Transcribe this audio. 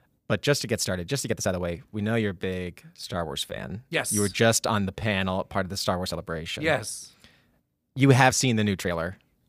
but just to get started, just to get this out of the way, we know you're a big Star Wars fan. Yes, you were just on the panel, part of the Star Wars celebration. Yes, you have seen the new trailer.